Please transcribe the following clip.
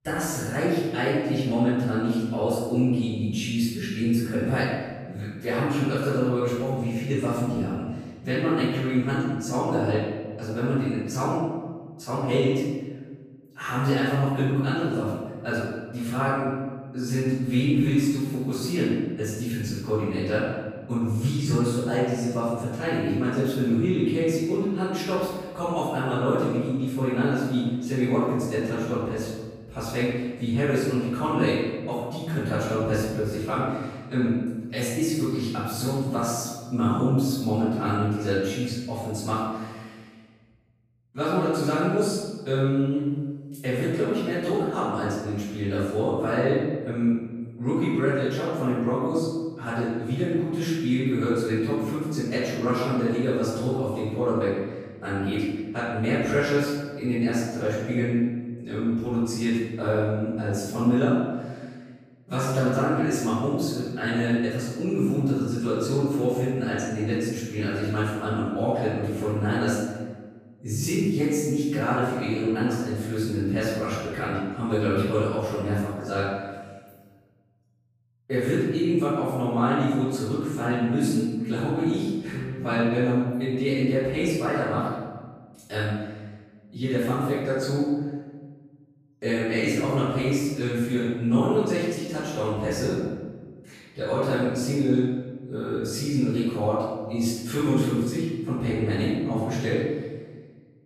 Das reicht eigentlich momentan nicht aus, um gegen die Chiefs bestehen zu können, weil wir haben schon öfter darüber gesprochen, wie viele Waffen die haben. Wenn man ein Kareem Hunt im Zaum gehalten, also wenn man den im Zaun, Zaum hält, haben sie einfach noch genug andere Waffen. Also die Fragen, sind, wen willst du fokussieren als Defensive Coordinator und wie sollst du all diese Waffen verteidigen? Ich meine, selbst wenn du Hill, Kelsey und Hunt stoppst, kommen auf einmal Leute wie gegen die 49ers, wie Sammy Watkins den Touchdown-Pass fängt, wie Harris und wie Conley, auch die können Touchdown-Pässe plötzlich fangen. Es ist wirklich absurd, was Mahomes momentan mit dieser Chiefs-Offense macht. Was man dazu sagen muss, er wird glaube ich mehr druck haben als in den spielen davor weil ähm, rookie bradley chop von den broncos hatte wieder ein gutes spiel gehört zu den top 15 edge rushern der liga was druck auf den quarterback angeht hat mehr pressures in den ersten drei spielen ähm, produziert ähm, als von miller was ich damit sagen will ist mahomes wird eine etwas ungewohntere situation vorfinden als in den letzten spielen also ich meine vor allem und auckland und die 49ers sind jetzt nicht gerade für ihren angsteinflößenden Pass-Rush bekannt. Haben wir, glaube ich, heute auch schon mehrfach gesagt. Er wird irgendwann auf normalniveau Niveau zurückfallen müssen, glaube ich. Mhm. Weil wenn er in der, in der Pace weitermacht ähm, Hier der Fun-Fact dazu. Ähm, er ist auf einer Pace äh, für 69 Touchdown-Pässe. Der All-Time-Single-Season-Rekord ist 55 von Peyton Manning aufgestellt. Mhm.